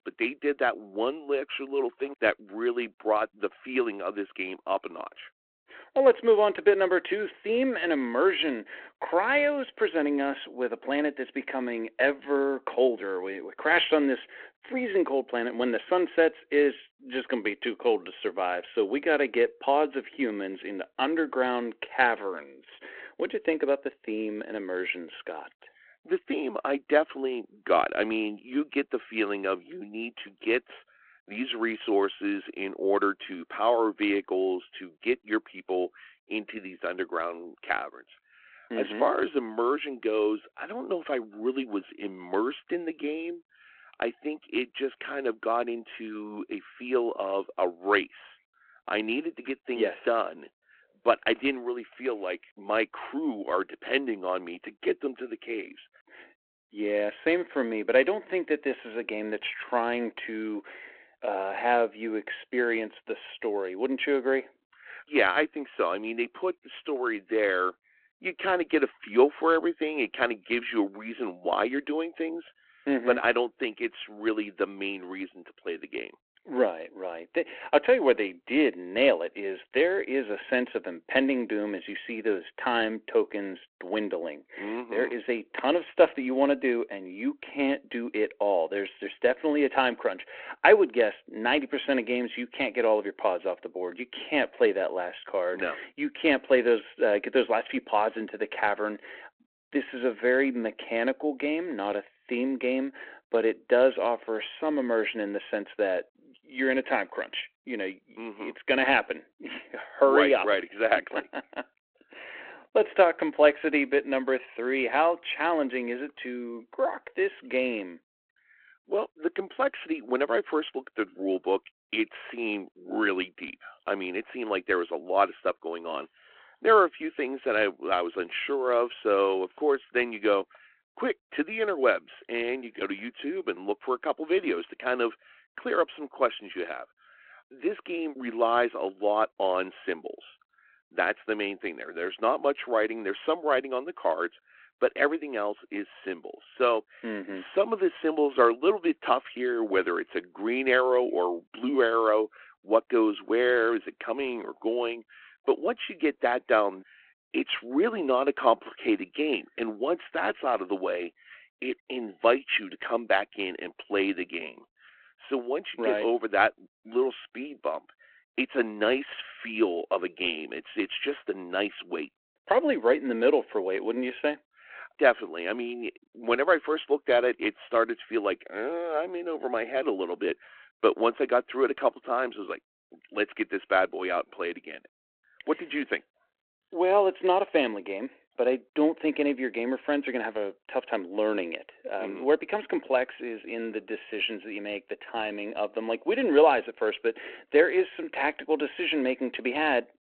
but they did that one extra little thing that really brought the feeling of this game up a notch. Well, let's move on to bit number two: theme and immersion. Cryos presenting us with a planet that's becoming ever colder. We, we crashed on this freezing cold planet. When the sun sets, is just going to be too cold to survive. So we got to get pods of humans into underground caverns. What'd you think about the theme and immersion, Scott? The theme I definitely got. I mean, you get the feeling of you need to get these resources in order to power vehicles to get your people into these underground caverns. Mm-hmm. As far as immersion goes, I don't know if I really was immersed in the game. I think it just kind of got into a feel of a race. I needed to get things yes. done. But I didn't really feel like my crew are depending on me to get them to the caves. Yeah, same for me. But I don't think that this is a game that's trying to uh, have you experience the story. Wouldn't you agree? Yeah, I think so. I mean, they put the story there. You kind of get a feel for everything, it kind of gives you a reason why you're doing things. Mm-hmm. But I don't think it's really the main reason to play the game. Right, right, they, I'll tell you where they did nail it is there is a sense of impending doom as you see those time tokens dwindling. Mm-hmm. There is a ton of stuff that you want to do, and you can't do it all there's There's definitely a time crunch. I would guess ninety percent of games you can't get all of your paws off the board, you can't play that last card no you can't play those uh, get those last few paws into the cavern. This is a very mechanical game, not a theme game. But it does offer some immersion in the sense that you're in a time crunch. You know, mm-hmm. it's going to happen. Hurry right, up. Right, exactly. Let's talk complexity, bit number three. How challenging is it to grok this game? Well, the complexity, whenever I first looked at the rule book, it seemed really deep. I mean, it seemed like there was a lot of stuff going on. There are a few things that I, I was unsure of. So, of course, then you go. Quick to the interwebs, and you go to YouTube and look for a couple videos to kind of clear up some questions you have. This game relies a lot on symbols. That's the main thing there. There's not much writing, there's some writing on the cards, but everything else is symbols. So mm-hmm. some of the symbols are a little bit tough here, whether it's a green arrow or blue arrow, what goes where, is it coming or going? But once you get that down, it's really not a complicated game and once that's out of the way it invites you to come back in and play the game so once you right. get over that little speed bump it's a nice feel of a game it's it's just a nice weight. probably right in the middle for weight wouldn't you say definitely i mean whenever i first looked at it it started to feel like uh, i'm in over my head a little bit but once i got through it a couple times i was like let's get this bad boy out and play it again what did you think. Well, it's not a family game, but I don't think any of your gamer friends are going to have a tough time learning it. Um, mm-hmm. Where it becomes complex is in the decisions that you make, the timing of them. Like, we didn't realize at first, but there is some tactical decision making to be had